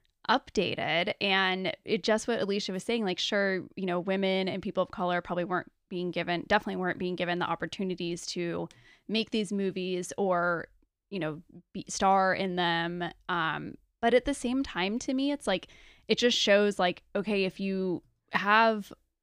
updated and it just what Alicia was saying like sure, you know, women and people of color probably weren't being given, definitely weren't being given the opportunities to make these movies or, you know, be star in them. Um, but at the same time, to me, it's like, it just shows like, okay, if you have